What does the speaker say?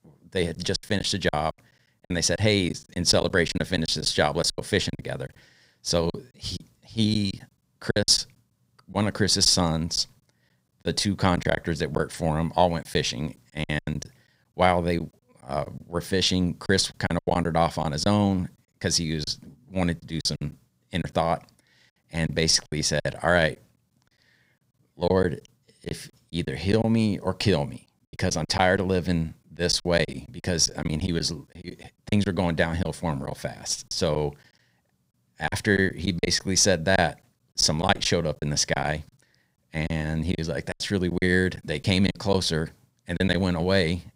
they had just finished a job. And they said, Hey, in celebration of finish this job, let's go fishing together. So he, he Chris, one of Chris's sons, the two contractors that worked for him, all went fishing. And while they uh, were fishing, Chris kind of wandered off on his own because he was. Wanted to do some inner thought and basically said, All right, Lord, if either heal me or kill me because I'm tired of living this way. Because I mean, he was he, things were going downhill for him real fast. So after he basically said that, some light showed up in the sky and he was like, That's really weird. They came in closer and then they went away.